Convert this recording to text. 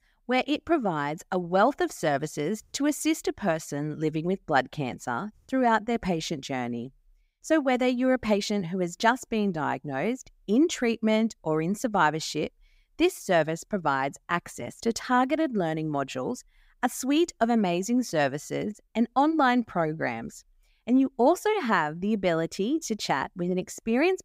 where it provides a wealth of services to assist a person living with blood cancer throughout their patient journey. So, whether you're a patient who has just been diagnosed, in treatment, or in survivorship, this service provides access to targeted learning modules, a suite of amazing services, and online programs. And you also have the ability to chat with an